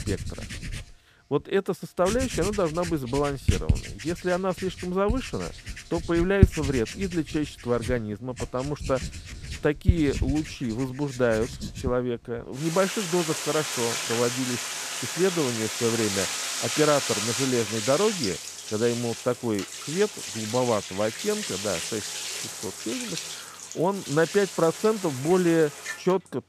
Вот эта составляющая, она должна быть сбалансирована. Если она слишком завышена, то появляется вред и для человеческого организма, потому что такие лучи возбуждают человека. В небольших дозах хорошо проводились исследования в свое время. Оператор на железной дороге, когда ему такой свет голубоватого оттенка, да, 6500 кельвинов, он на 5% более четко,